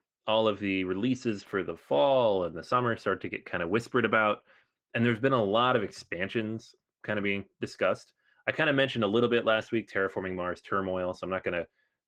all of the releases for the fall and the summer start to get kind of whispered about and there's been a lot of expansions kind of being discussed I kind of mentioned a little bit last week terraforming Mars turmoil so I'm not going to